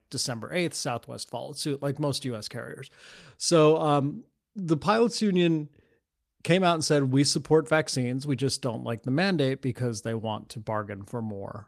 December 8th, Southwest followed suit, like most U.S. carriers. So um, the pilots union came out and said, We support vaccines. We just don't like the mandate because they want to bargain for more.